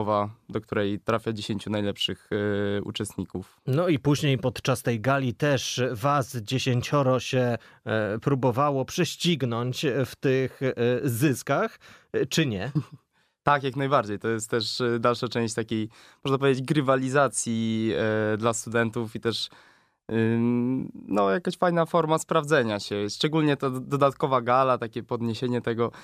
do której trafia dziesięciu najlepszych uczestników. No i później podczas tej gali też was dziesięcioro się próbowało prześcignąć w tych zyskach, czy nie? Tak, jak najbardziej. To jest też dalsza część takiej, można powiedzieć, grywalizacji dla studentów i też. No, jakaś fajna forma sprawdzenia się. Szczególnie ta dodatkowa gala, takie podniesienie tego,